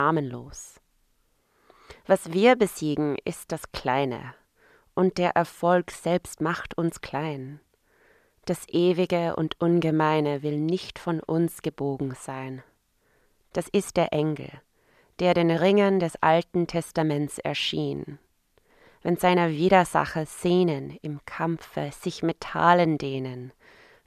Was wir besiegen, ist das Kleine, und der Erfolg selbst macht uns klein. Das Ewige und Ungemeine will nicht von uns gebogen sein. Das ist der Engel der den Ringen des Alten Testaments erschien. Wenn seiner Widersache Sehnen im Kampfe sich mit Talen dehnen,